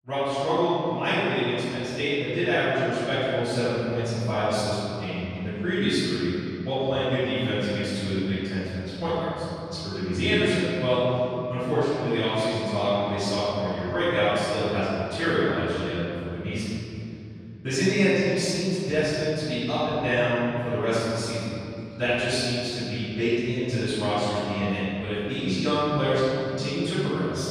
Rob struggled mightily against Penn State, but did average a respectable seven points and five assists per game in the previous three while playing good defense against two of the Big Ten's best point guards. As for Demezi Anderson, well, unfortunately, the offseason talk of a sophomore year breakout still hasn't materialized yet for Demezi. This Indiana team seems destined to be up and down for the rest of the season. That just seems to be baked into this roster's DNA. But if these young players can continue to progress,